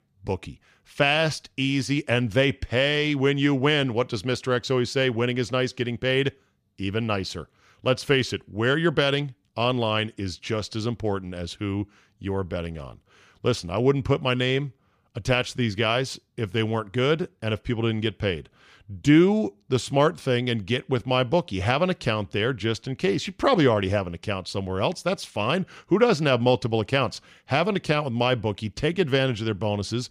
bookie. Fast, easy, and they pay when you win. What does Mr. X always say? Winning is nice, getting paid, even nicer. Let's face it, where you're betting online is just as important as who you're betting on. Listen, I wouldn't put my name attached to these guys if they weren't good and if people didn't get paid do the smart thing and get with my bookie. Have an account there just in case. You probably already have an account somewhere else. That's fine. Who doesn't have multiple accounts? Have an account with my bookie. Take advantage of their bonuses.